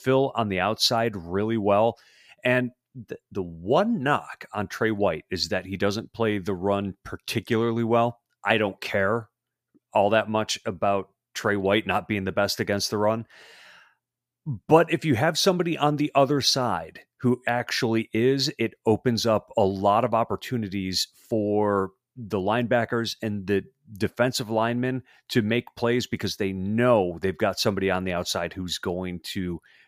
fill on the outside really well. And the one knock on Trey White is that he doesn't play the run particularly well. I don't care all that much about Trey White not being the best against the run, but if you have somebody on the other side who actually is, it opens up a lot of opportunities for the linebackers and the defensive linemen to make plays because they know they've got somebody on the outside who's going to